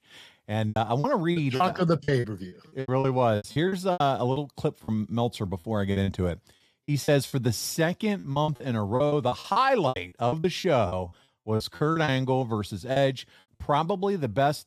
and uh, I want to read the talk uh, of the pay per view. It really was. Here's uh, a little clip from Meltzer before I get into it. He says, for the second month in a row, the highlight of the show was Kurt Angle versus Edge, probably the best